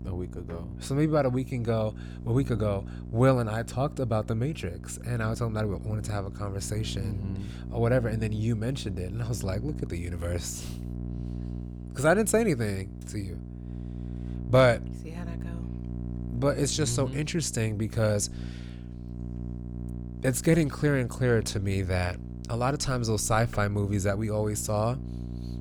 a week ago. So maybe about a week ago, a week ago, Will and I talked about the Matrix, and I was telling that we wanted to have a conversation mm-hmm. or whatever. And then you mentioned it, and I was like, "Look at the universe." Because I didn't say anything to you. But you see how that go. But it's just mm-hmm. so interesting because it's getting clearer and clearer to me that a lot of times those sci-fi movies that we always saw